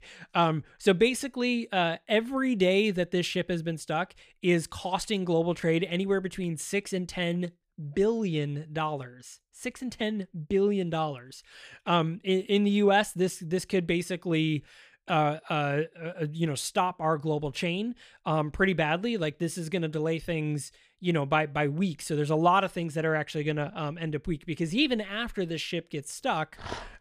so basically, uh, every day that this ship has been stuck is costing global trade anywhere between six and ten. Billion dollars, six and ten billion dollars, um, in, in the U.S. This this could basically, uh, uh, uh, you know, stop our global chain, um, pretty badly. Like this is going to delay things, you know, by by weeks. So there's a lot of things that are actually going to um end up weak because even after the ship gets stuck,